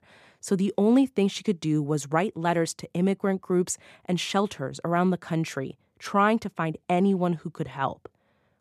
so the only thing she could do was write letters to immigrant groups and shelters around the country, trying to find anyone who could help.